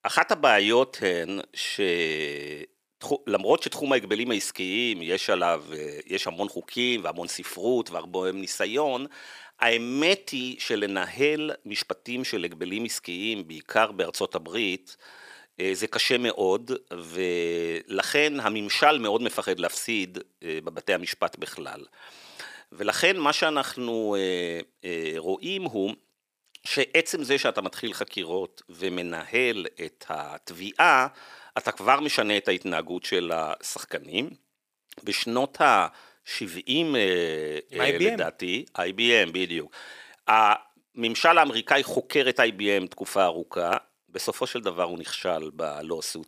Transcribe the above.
אחת הבעיות הן שלמרות תחו... שתחום ההגבלים העסקיים, יש עליו, יש המון חוקים והמון ספרות והרבה הם ניסיון, האמת היא שלנהל משפטים של הגבלים עסקיים, בעיקר בארצות הברית, זה קשה מאוד, ולכן הממשל מאוד מפחד להפסיד בבתי המשפט בכלל. ולכן מה שאנחנו רואים הוא שעצם זה שאתה מתחיל חקירות ומנהל את התביעה, אתה כבר משנה את ההתנהגות של השחקנים. בשנות ה-70, IBM. לדעתי, IBM, בדיוק, הממשל האמריקאי חוקר את IBM תקופה ארוכה. בסופו של דבר הוא נכשל בלא